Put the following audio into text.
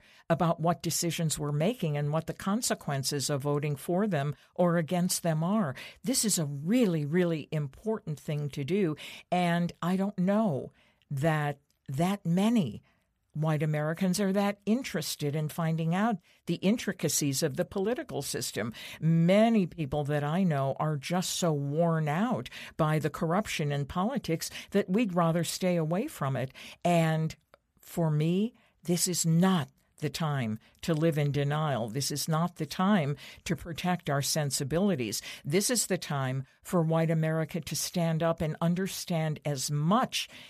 about what decisions we're making and what the consequences of voting for them or against them are. This is a really, really important thing to do. And I don't know that that many White Americans are that interested in finding out the intricacies of the political system. Many people that I know are just so worn out by the corruption in politics that we'd rather stay away from it. And for me, this is not. The time to live in denial. This is not the time to protect our sensibilities. This is the time for white America to stand up and understand as much